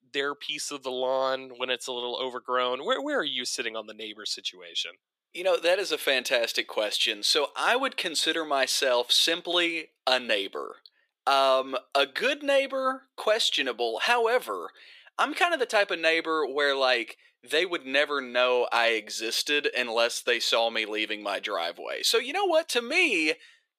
their piece of the lawn when it's a little overgrown? Where where are you sitting on the neighbor situation? You know that is a fantastic question. So I would consider myself simply a neighbor, um, a good neighbor, questionable. However, I'm kind of the type of neighbor where like they would never know I existed unless they saw me leaving my driveway. So you know what? To me